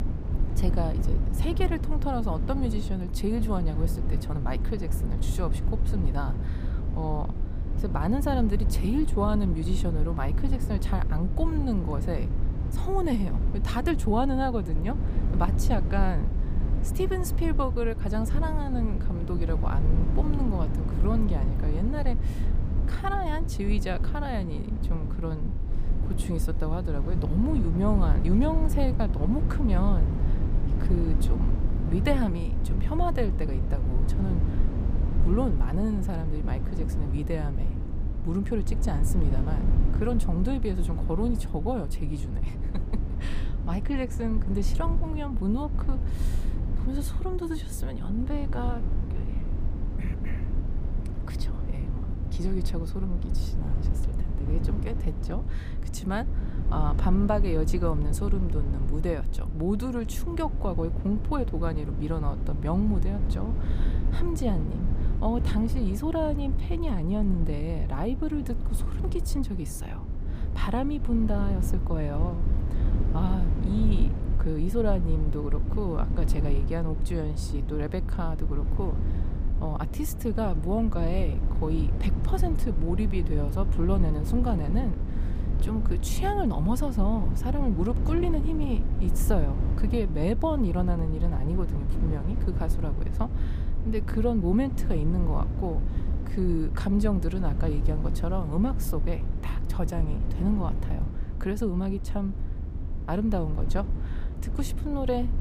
제가 이제 세계를 통틀어서 어떤 뮤지션을 제일 좋아하냐고 했을 때 저는 마이클 잭슨을 주저없이 꼽습니다. 어, 그래서 많은 사람들이 제일 좋아하는 뮤지션으로 마이클 잭슨을 잘안 꼽는 것에 서운해해요 다들 좋아는 하거든요. 마치 약간 스티븐 스필버그를 가장 사랑하는 감독이라고 안 뽑는 것 같은 그런 게 아닐까. 옛날에 카라얀 지휘자 카라얀이 좀 그런 고충이 있었다고 하더라고요. 너무 유명한 유명세가 너무 크면. 그좀 위대함이 좀 폄하될 때가 있다고 저는 물론 많은 사람들이 마이클 잭슨의 위대함에 물음표를 찍지 않습니다만 그런 정도에 비해서 좀 거론이 적어요. 제 기준에. 마이클 잭슨 근데 실험 공연 문워크 보면서 소름 돋으셨으면 연배가... 꽤. 그쵸 예, 뭐 기적이 차고 소름 끼치진 않으셨을 텐데 그게 좀꽤 됐죠. 그치지만 어, 반박의 여지가 없는 소름 돋는 무대였죠. 모두를 충격과 거의 공포의 도가니로 밀어넣었던 명무대였죠. 함지아님, 어, 당시 이소라님 팬이 아니었는데 라이브를 듣고 소름 끼친 적이 있어요. 바람이 분다였을 거예요. 아, 이그 이소라님도 그렇고 아까 제가 얘기한 옥주연 씨또 레베카도 그렇고. 어, 아티스트가 무언가에 거의 100% 몰입이 되어서 불러내는 순간에는 좀그 취향을 넘어서서 사람을 무릎 꿇리는 힘이 있어요 그게 매번 일어나는 일은 아니거든요 분명히 그 가수라고 해서 근데 그런 모멘트가 있는 것 같고 그 감정들은 아까 얘기한 것처럼 음악 속에 딱 저장이 되는 것 같아요 그래서 음악이 참 아름다운 거죠 듣고 싶은 노래